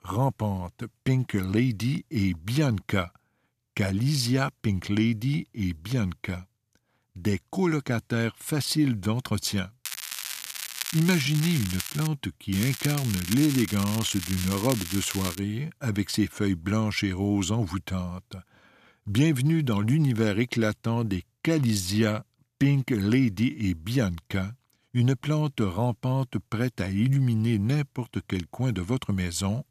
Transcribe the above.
rampante, Pink Lady et Bianca. Calisia, Pink Lady et Bianca. Des colocataires faciles d'entretien. Imaginez une plante qui incarne l'élégance d'une robe de soirée avec ses feuilles blanches et roses envoûtantes. Bienvenue dans l'univers éclatant des Calisia, Pink Lady et Bianca, une plante rampante prête à illuminer n'importe quel coin de votre maison